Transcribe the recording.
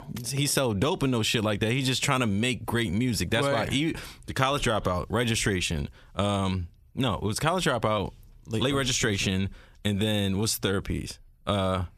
he's so dope and no shit like that. He's just trying to make great music. That's right. why I, the college dropout, registration. Um, no, it was college dropout, late, late registration, and then what's the therapies? Uh,